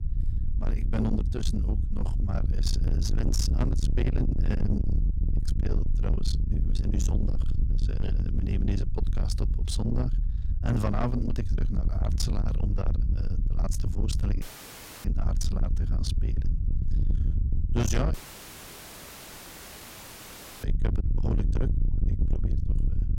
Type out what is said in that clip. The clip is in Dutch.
Maar ik ben ondertussen ook nog maar eens uh, Zwins aan het spelen. Um, ik speel trouwens, nu, we zijn nu zondag, dus uh, ja. we nemen deze podcast op op zondag. En vanavond moet ik terug naar Aartselaar om daar uh, de laatste voorstelling in Aartselaar te gaan spelen. Dus ja, ik heb het behoorlijk druk, maar ik probeer toch